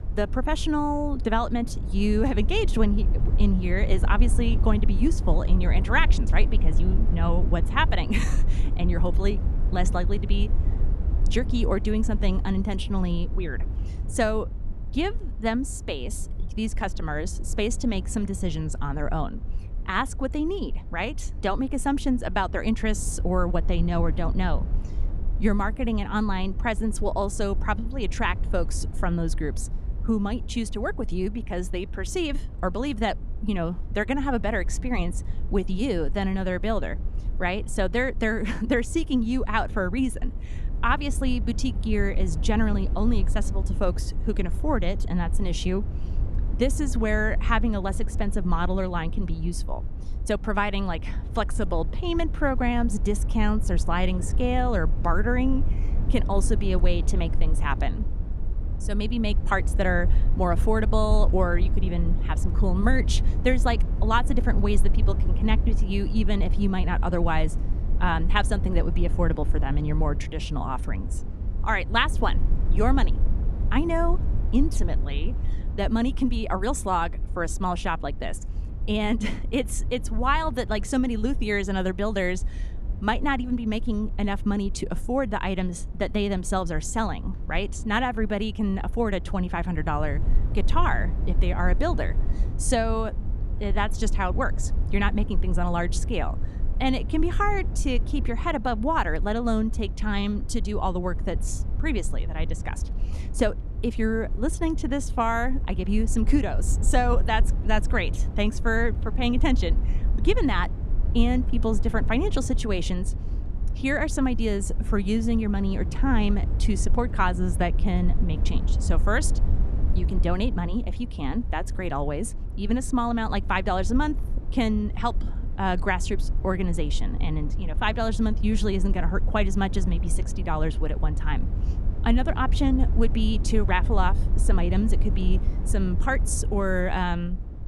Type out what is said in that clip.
the professional development you have engaged when he, in here is obviously going to be useful in your interactions, right? Because you know what's happening, and you're hopefully less likely to be jerky or doing something unintentionally weird. So, give them space, these customers, space to make some decisions on their own. Ask what they need, right? Don't make assumptions about their interests or what they know or don't know. Your marketing and online presence will also probably attract folks from those groups who might choose to work with you because they perceive or believe that, you know, they're going to have a better experience with you than another builder, right? So they're they're they're seeking you out for a reason. Obviously, boutique gear is generally only accessible to folks who can afford it, and that's an issue. This is where having a less expensive model or line can be useful. So, providing like flexible payment programs, discounts, or sliding scale, or bartering can also be a way to make things happen. So, maybe make parts that are more affordable, or you could even have some cool merch. There's like lots of different ways that people can connect with you, even if you might not otherwise. Um, have something that would be affordable for them in your more traditional offerings. All right, last one: your money. I know intimately that money can be a real slog for a small shop like this, and it's it's wild that like so many luthiers and other builders might not even be making enough money to afford the items that they themselves are selling. Right? Not everybody can afford a twenty five hundred dollar guitar if they are a builder. So that's just how it works. You're not making things on a large scale and it can be hard to keep your head above water let alone take time to do all the work that's previously that i discussed so if you're listening to this far i give you some kudos so that's that's great thanks for for paying attention but given that and people's different financial situations here are some ideas for using your money or time to support causes that can make change so first you can donate money if you can that's great always even a small amount like $5 a month can help a grassroots organization and you know $5 a month usually isn't going to hurt quite as much as maybe $60 would at one time another option would be to raffle off some items it could be some parts or um,